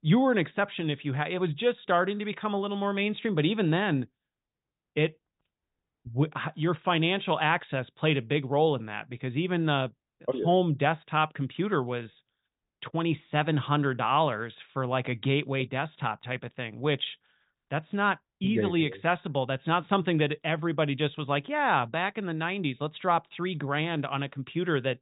you were an exception if you had it was just starting to become a little more mainstream but even then it w- your financial access played a big role in that because even the oh, yeah. home desktop computer was twenty seven hundred dollars for like a gateway desktop type of thing, which that's not easily gateway. accessible. That's not something that everybody just was like, yeah, back in the nineties, let's drop three grand on a computer that